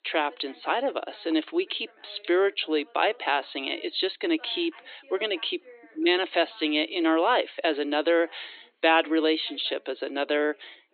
trapped inside of us. And if we keep spiritually bypassing it, it's just gonna keep we're gonna keep manifesting it in our life as another bad relationship, as another,